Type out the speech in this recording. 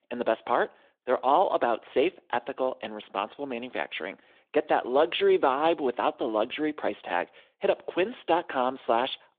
And the best part? They're all about safe, ethical, and responsible manufacturing. Get that luxury vibe without the luxury price tag. Hit up quince.com slash